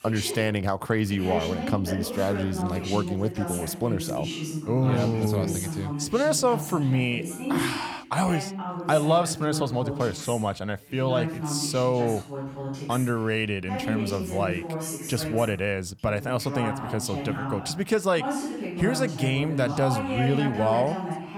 understanding how crazy you are when it comes to these strategies and like working with people was splinter cell Ooh. yeah that's what i was thinking too splinter cell for me i always i love splinter Cell's multiplayer so much and i feel like it's so underrated in terms of like just what it is but i, th- I also think it's because it's so difficult just because like here's a game that does really well